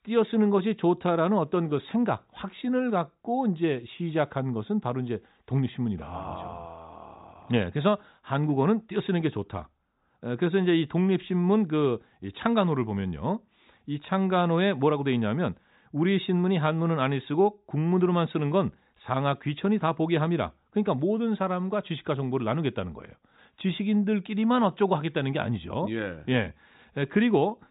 쓰는 것이 좋다라는 어떤 그 생각, 확신을 갖고 이제 시작한 것은 바로 이제 독립신문이라. 아... 예. 그래서 한국어는 띄어 쓰는 게 좋다. 그래서 이제 이 독립신문 그 창간호를 보면요, 이 창간호에 뭐라고 되어 있냐면 우리 신문이 한문은 안 쓰고 국문으로만 쓰는 건 상하 귀천이 다 보게 함이라. 그러니까 모든 사람과 지식가 정보를 나누겠다는 거예요. 지식인들끼리만 어쩌고 하겠다는 게 아니죠. 예. 예. 그리고